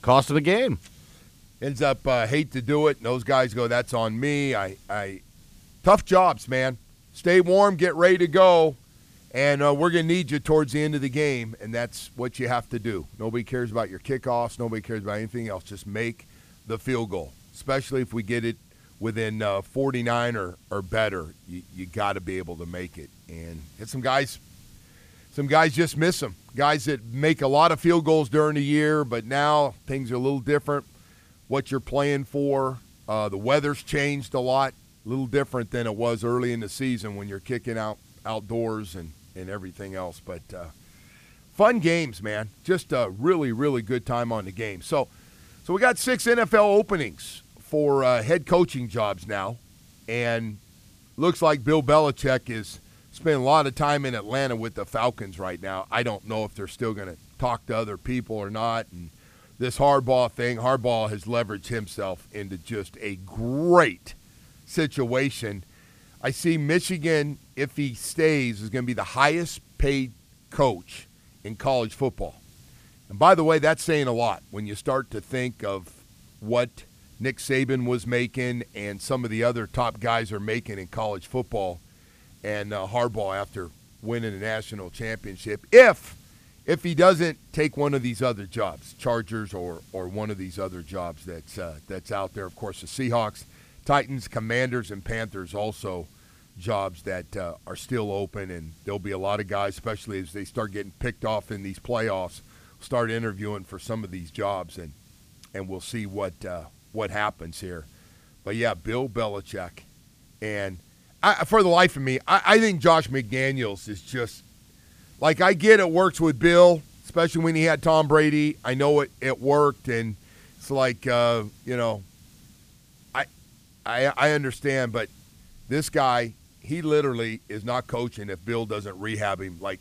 cost of the game. Ends up uh, hate to do it. And those guys go, that's on me. I, I... Tough jobs, man. Stay warm, get ready to go and uh, we're going to need you towards the end of the game and that's what you have to do nobody cares about your kickoffs nobody cares about anything else just make the field goal especially if we get it within uh, 49 or, or better you, you got to be able to make it and hit some guys some guys just miss them guys that make a lot of field goals during the year but now things are a little different what you're playing for uh, the weather's changed a lot a little different than it was early in the season when you're kicking out outdoors and and everything else but uh fun games man just a really really good time on the game so so we got six NFL openings for uh, head coaching jobs now and looks like Bill Belichick is spending a lot of time in Atlanta with the Falcons right now i don't know if they're still going to talk to other people or not and this hardball thing hardball has leveraged himself into just a great situation i see michigan if he stays is going to be the highest paid coach in college football and by the way that's saying a lot when you start to think of what nick saban was making and some of the other top guys are making in college football and uh, hardball after winning a national championship if if he doesn't take one of these other jobs chargers or or one of these other jobs that's, uh, that's out there of course the seahawks titans commanders and panthers also jobs that uh, are still open and there'll be a lot of guys especially as they start getting picked off in these playoffs start interviewing for some of these jobs and and we'll see what uh, what happens here but yeah bill belichick and i for the life of me I, I think josh mcdaniels is just like i get it works with bill especially when he had tom brady i know it it worked and it's like uh you know I understand, but this guy, he literally is not coaching if Bill doesn't rehab him